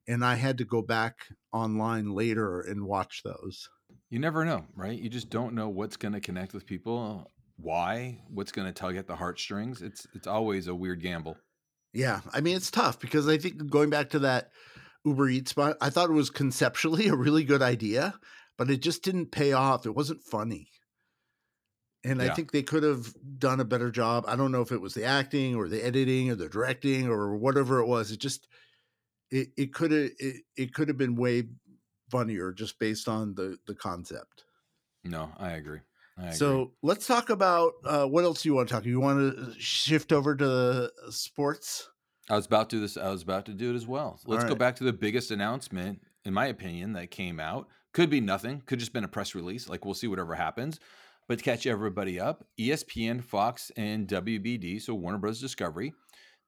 and I had to go back online later and watch those. You never know, right? You just don't know what's gonna connect with people, why, what's gonna tug at the heartstrings. It's it's always a weird gamble. Yeah. I mean, it's tough because I think going back to that Uber Eat spot, I thought it was conceptually a really good idea, but it just didn't pay off. It wasn't funny. And yeah. I think they could have done a better job. I don't know if it was the acting or the editing or the directing or whatever it was. It just it could have it could have been way funnier just based on the, the concept. No, I agree. I so agree. let's talk about uh, what else do you want to talk. You want to shift over to sports? I was about to do this. I was about to do it as well. So let's right. go back to the biggest announcement, in my opinion, that came out. Could be nothing. Could just been a press release. Like we'll see whatever happens. But to catch everybody up, ESPN, Fox, and WBD, so Warner Bros. Discovery.